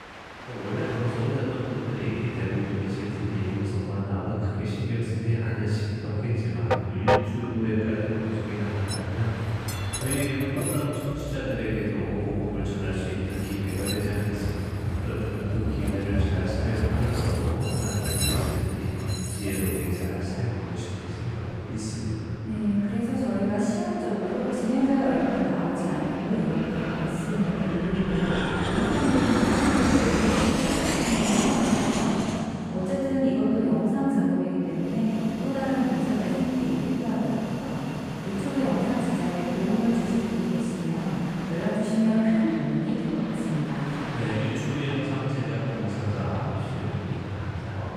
뭐 원래 방송을 듣던 분들이 대부분이실테니 음성만 나와도 크게 신경 쓰지 않으시기도 하겠지만 또 유튜브에까지 방송이 나간다면. 저희에게는 또 다른 청취자들에게도 복음을 전할 수 있는 기회가 되지 않겠습니까? 그렇다면 그 기회를 잘 사용하는 것도 하나님의 뜻일 테니 지혜롭게 잘 사용하고 싶은 생각도 있습니다. 네. 그래서 저희가 시험적으로 진행자의 얼굴은 나오지 않아도 이렇게 말씀을 읽을 때 영상으로 그 말씀이 나오도록 제작을 한번 해보았는데요. 네. 어쨌든 이것도 영상 작업이기 때문에 또 다른 봉사자의 손길이 필요하더라고요. 유튜브 영상 제작에 도움을 주실 분이 계시면 연락 주시면 큰 도움이 될것 같습니다. 네, 유튜브 영상 제작 봉사자 필요합니다. 자,